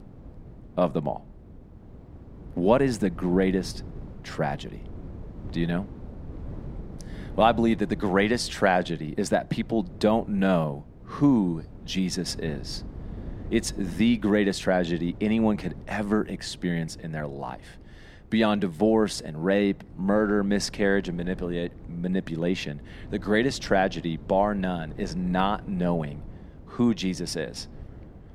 of them all? What is the greatest tragedy? Do you know? Well, I believe that the greatest tragedy is that people don't know. Who Jesus is. It's the greatest tragedy anyone could ever experience in their life. Beyond divorce and rape, murder, miscarriage, and manipula- manipulation, the greatest tragedy, bar none, is not knowing who Jesus is.